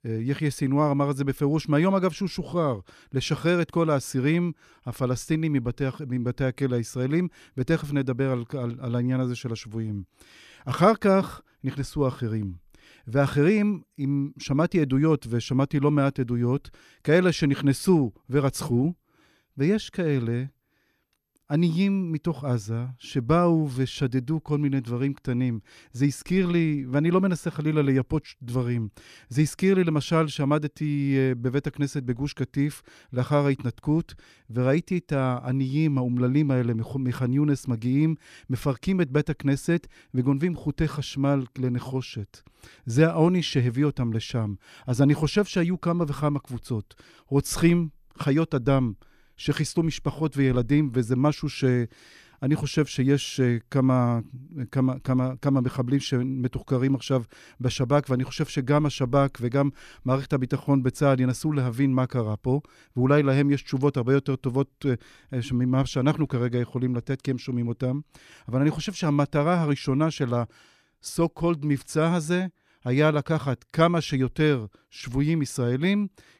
יחיא סינואר אמר את זה בפירוש, מהיום אגב שהוא שוחרר, לשחרר את כל האסירים הפלסטינים מבתי, מבתי הכלא הישראלים, ותכף נדבר על, על, על העניין הזה של השבויים. אחר כך נכנסו האחרים, ואחרים, אם שמעתי עדויות ושמעתי לא מעט עדויות, כאלה שנכנסו ורצחו, ויש כאלה... עניים מתוך עזה, שבאו ושדדו כל מיני דברים קטנים. זה הזכיר לי, ואני לא מנסה חלילה לייפות דברים. זה הזכיר לי, למשל, שעמדתי בבית הכנסת בגוש קטיף, לאחר ההתנתקות, וראיתי את העניים האומללים האלה מחאן יונס מגיעים, מפרקים את בית הכנסת וגונבים חוטי חשמל לנחושת. זה העוני שהביא אותם לשם. אז אני חושב שהיו כמה וכמה קבוצות, רוצחים, חיות אדם. שחיסלו משפחות וילדים, וזה משהו ש... אני חושב שיש כמה, כמה, כמה, כמה מחבלים שמתוחקרים עכשיו בשב"כ, ואני חושב שגם השב"כ וגם מערכת הביטחון בצה"ל ינסו להבין מה קרה פה, ואולי להם יש תשובות הרבה יותר טובות ממה שאנחנו כרגע יכולים לתת, כי הם שומעים אותם, אבל אני חושב שהמטרה הראשונה של ה-so called מבצע הזה, היה לקחת כמה שיותר שבויים ישראלים